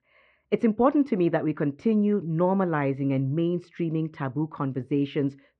It's important to me that we continue normalizing and mainstreaming taboo conversations